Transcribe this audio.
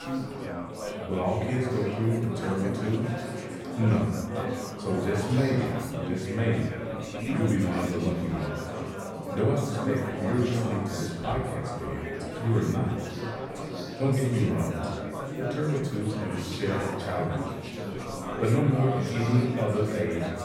Will all kids go through the terrible twos? No, so just maybe, just maybe, you'll be one of the lucky ones. Though I suspect if you're listening to this podcast, Dan, you are not. Don't get me wrong, the terrible twos have its share of challenges, but no more than any other age